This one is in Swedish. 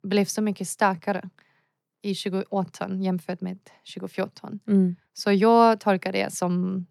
blev så mycket starkare i 2018 jämfört med 2014. Mm. Så jag tolkar det som,